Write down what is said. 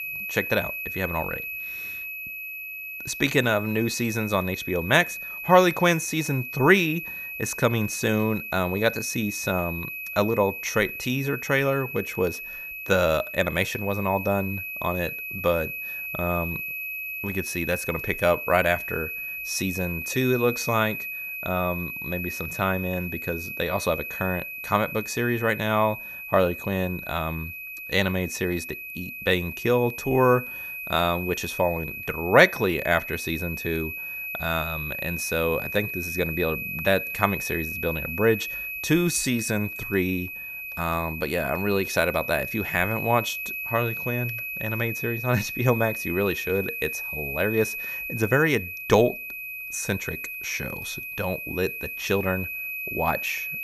check that out if you haven't already. Speaking of new seasons on HBO Max, Harley Quinn season three. It's coming soon. Um, we got to see some a little tra- teaser trailer, which was the animation wasn't all done on it, but um, we could see that's going to pick up right after season two. It looks like um, maybe some time in because they also have a current comic book series right now, Harley Quinn um, animated series, the Eat, Bang, Kill tour, uh, which is following directly after season two. Um, and so I think this is going to be a that comic series is building a bridge to season three. Um, but yeah, I'm really excited about that. If you haven't watched Harley Quinn animated series on HBO Max, you really should. It's hilarious. It's a very adult centric show. So don't let the children watch